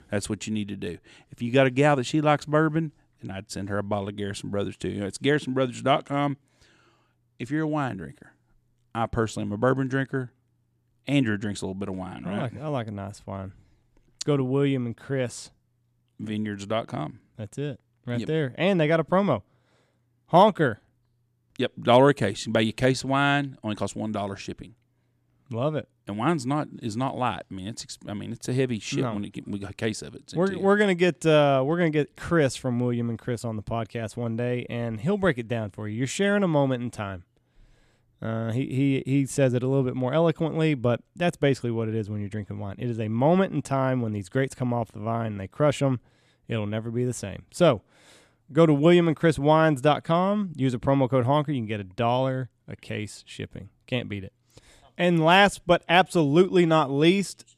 That's what you need to do. If you got a gal that she likes bourbon, and I'd send her a bottle of Garrison Brothers too. You know, it's GarrisonBrothers.com. If you're a wine drinker, I personally am a bourbon drinker. Andrew drinks a little bit of wine, I right? Like, I like a nice wine. Go to William and Chris Vineyards. That's it, right yep. there. And they got a promo: honker. Yep, dollar a case. You buy a case of wine, only costs one dollar shipping. Love it. And wine's not is not light. I mean, it's I mean, it's a heavy ship no. when you get we got a case of it. It's we're until. we're gonna get uh we're gonna get Chris from William and Chris on the podcast one day, and he'll break it down for you. You're sharing a moment in time. Uh, he, he he says it a little bit more eloquently, but that's basically what it is when you're drinking wine. It is a moment in time when these grapes come off the vine and they crush them. It'll never be the same. So go to WilliamAndChrisWines.com dot com. Use a promo code Honker. You can get a dollar a case shipping. Can't beat it. And last but absolutely not least,